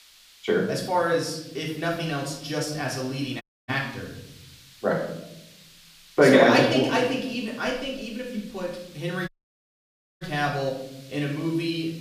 Sure. As far as if nothing else, just as a leading actor. Right. But yeah, so I, I think w- I think even I think even if you put Henry Cavill in a movie